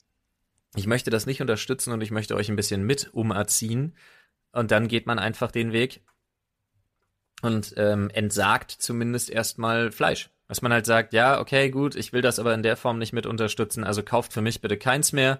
ich möchte das nicht unterstützen und ich möchte euch ein bisschen mit umerziehen. Und dann geht man einfach den Weg, und ähm, entsagt zumindest erstmal Fleisch, was man halt sagt, ja okay gut, ich will das aber in der Form nicht mit unterstützen, also kauft für mich bitte keins mehr.